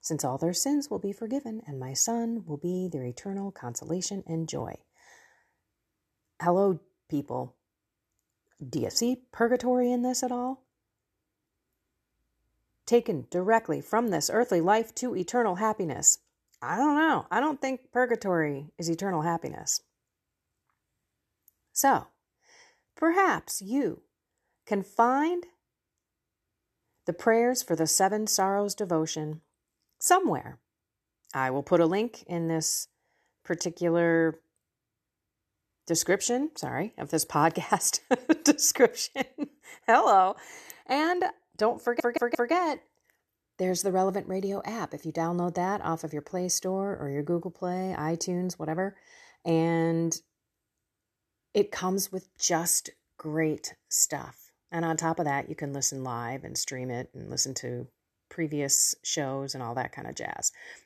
since all their sins will be forgiven and my Son will be their eternal consolation and joy. Hello, people. Do you see purgatory in this at all? Taken directly from this earthly life to eternal happiness. I don't know. I don't think purgatory is eternal happiness. So, perhaps you can find the prayers for the seven sorrows devotion somewhere. I will put a link in this particular description, sorry, of this podcast description. Hello. And don't forget, there's the relevant radio app. If you download that off of your Play Store or your Google Play, iTunes, whatever, and it comes with just great stuff. And on top of that, you can listen live and stream it and listen to previous shows and all that kind of jazz.